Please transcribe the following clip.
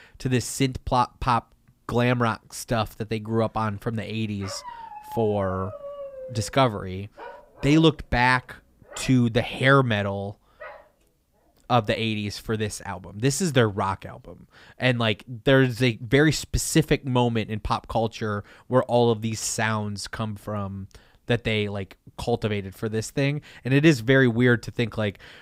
to this synth plop, pop glam rock stuff that they grew up on from the 80s for Discovery. They looked back to the hair metal of the 80s for this album. This is their rock album. And like there's a very specific moment in pop culture where all of these sounds come from that they like cultivated for this thing. And it is very weird to think like